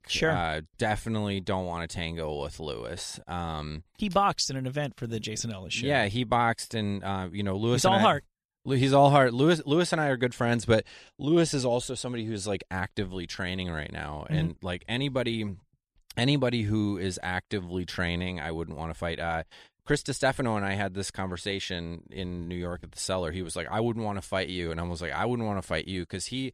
sure. Uh, definitely don't want to tango with Lewis. Um, he boxed in an event for the Jason Ellis show. Yeah, he boxed in, uh, you know Lewis. It's and all I- heart. He's all heart. Lewis, Lewis and I are good friends, but Lewis is also somebody who's like actively training right now. Mm-hmm. And like anybody, anybody who is actively training, I wouldn't want to fight. Uh, Chris DiStefano Stefano and I had this conversation in New York at the Cellar. He was like, "I wouldn't want to fight you," and I was like, "I wouldn't want to fight you" because he